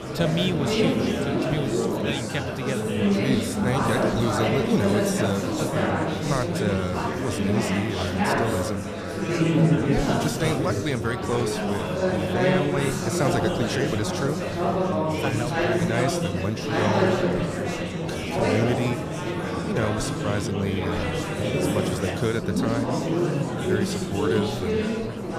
to me was huge to, to me was that you kept it together well geez thank you i did lose it li- you know it's uh, wasn't boy, it- not uh, wasn't easy and still isn't but yeah just staying luckily i'm very close with my family it sounds like a cliche but it's true friends helped. were very nice the montreal c- community you know was surprisingly uh, as much as they could at the time very supportive and